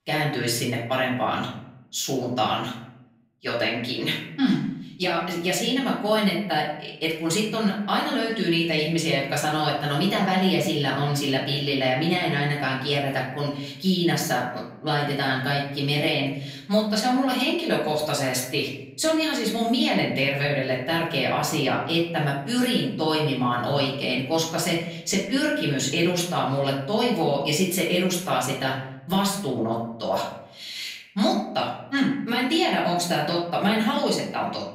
kääntyisi sinne parempaan suuntaan jotenkin. Mm. Ja, ja siinä mä koen, että et kun sitten aina löytyy niitä ihmisiä, jotka sanoo, että no mitä väliä sillä on sillä pillillä ja minä en ainakaan kierretä, kun Kiinassa laitetaan kaikki mereen. Mutta se on mulle henkilökohtaisesti, se on ihan siis mun mielenterveydelle tärkeä asia, että mä pyrin toimimaan oikein, koska se, se pyrkimys edustaa mulle toivoa ja sitten se edustaa sitä vastuunottoa. Mutta mm. mä en tiedä, onko tämä totta. Mä en haluaisi, että on